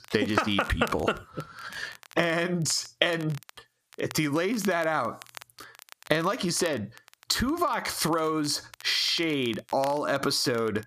they just eat people And and it delays that out. And like you said, Tuvok throws shade all episode